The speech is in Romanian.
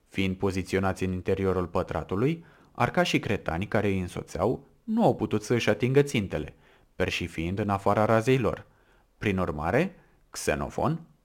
Fiind poziționați în interiorul pătratului, arcașii cretanii care îi însoțeau nu au putut să își atingă țintele, perși fiind în afara razei lor. Prin urmare, Xenofon